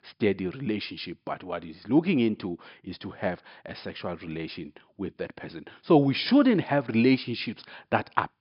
steady relationship, but what he's looking into is to have a sexual relation with that person. so we shouldn't have relationships that are